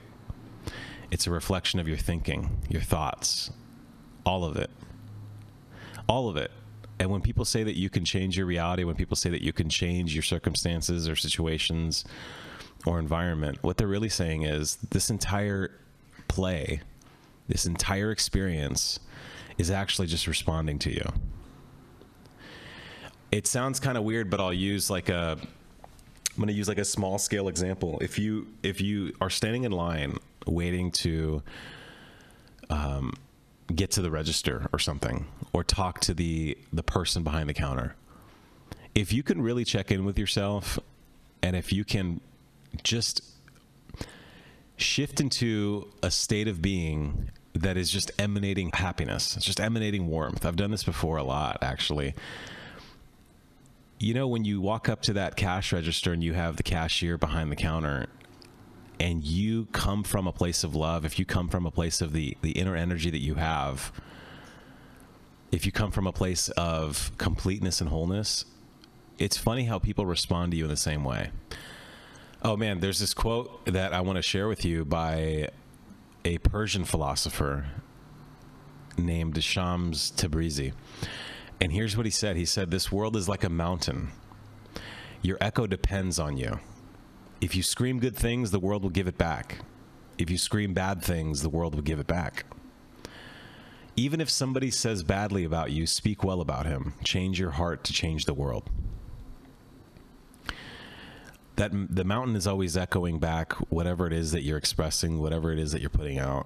It's a reflection of your thinking, your thoughts, all of it. All of it and when people say that you can change your reality when people say that you can change your circumstances or situations or environment what they're really saying is this entire play this entire experience is actually just responding to you it sounds kind of weird but i'll use like a i'm going to use like a small scale example if you if you are standing in line waiting to um, get to the register or something or talk to the, the person behind the counter. If you can really check in with yourself and if you can just shift into a state of being that is just emanating happiness, just emanating warmth. I've done this before a lot, actually. You know, when you walk up to that cash register and you have the cashier behind the counter and you come from a place of love, if you come from a place of the, the inner energy that you have, if you come from a place of completeness and wholeness, it's funny how people respond to you in the same way. Oh man, there's this quote that I want to share with you by a Persian philosopher named Shams Tabrizi. And here's what he said He said, This world is like a mountain, your echo depends on you. If you scream good things, the world will give it back. If you scream bad things, the world will give it back. Even if somebody says badly about you, speak well about him. Change your heart to change the world. That the mountain is always echoing back whatever it is that you're expressing, whatever it is that you're putting